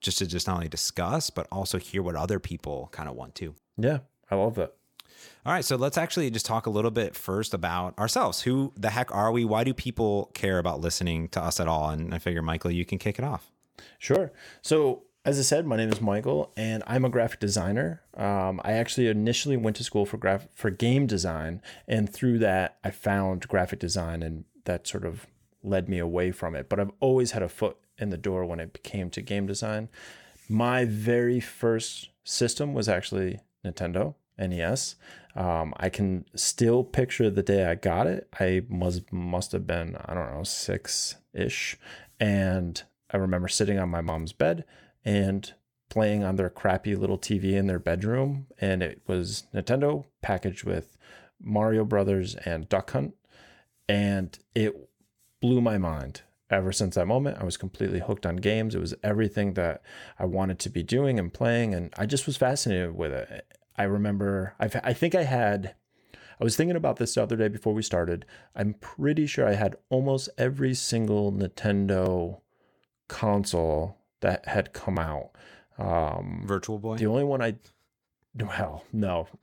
just to just not only discuss but also hear what other people kind of want to yeah i love that all right, so let's actually just talk a little bit first about ourselves. Who the heck are we? Why do people care about listening to us at all? And I figure Michael, you can kick it off. Sure. So as I said, my name is Michael and I'm a graphic designer. Um, I actually initially went to school for gra- for game design and through that, I found graphic design and that sort of led me away from it. But I've always had a foot in the door when it came to game design. My very first system was actually Nintendo. NES. Um, I can still picture the day I got it. I must, must have been, I don't know, six ish. And I remember sitting on my mom's bed and playing on their crappy little TV in their bedroom. And it was Nintendo packaged with Mario Brothers and Duck Hunt. And it blew my mind ever since that moment. I was completely hooked on games. It was everything that I wanted to be doing and playing. And I just was fascinated with it. I remember. I've, I think I had. I was thinking about this the other day before we started. I'm pretty sure I had almost every single Nintendo console that had come out. Um, Virtual Boy. The only one I, well, no,